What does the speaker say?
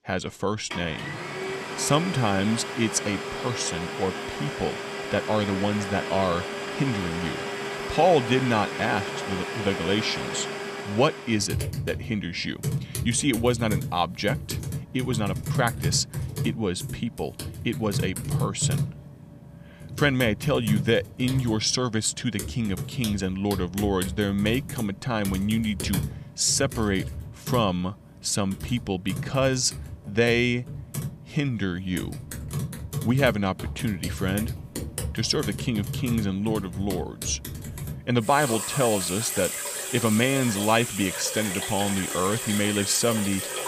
has a first name. Sometimes it's a person or people that are the ones that are hindering you. Paul did not ask the, the Galatians, What is it that hinders you? You see, it was not an object, it was not a practice, it was people, it was a person. Friend, may I tell you that in your service to the King of Kings and Lord of Lords, there may come a time when you need to. Separate from some people because they hinder you. We have an opportunity, friend, to serve the King of Kings and Lord of Lords. And the Bible tells us that if a man's life be extended upon the earth, he may live seventy